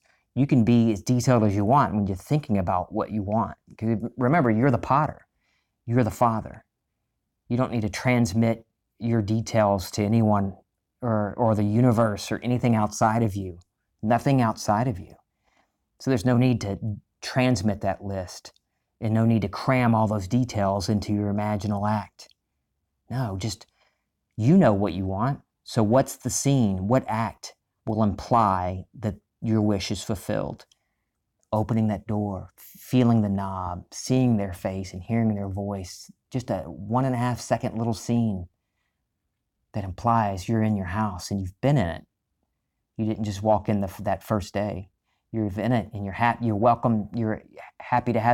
you can be as detailed as you want when you're thinking about what you want. Remember, you're the potter, you're the father. You don't need to transmit. Your details to anyone or, or the universe or anything outside of you. Nothing outside of you. So there's no need to transmit that list and no need to cram all those details into your imaginal act. No, just you know what you want. So what's the scene? What act will imply that your wish is fulfilled? Opening that door, feeling the knob, seeing their face and hearing their voice, just a one and a half second little scene. That implies you're in your house and you've been in it. You didn't just walk in the, that first day. You're in it, and you're happy. You're welcome. You're happy to